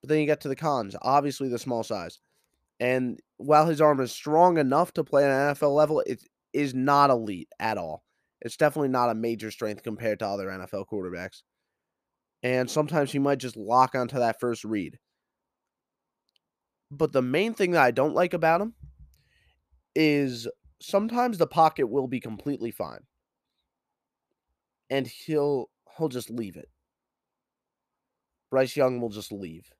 But then you get to the cons obviously, the small size. And while his arm is strong enough to play an NFL level, it is not elite at all. It's definitely not a major strength compared to other NFL quarterbacks. And sometimes he might just lock onto that first read. But the main thing that I don't like about him is sometimes the pocket will be completely fine, and he'll he'll just leave it. Bryce Young will just leave.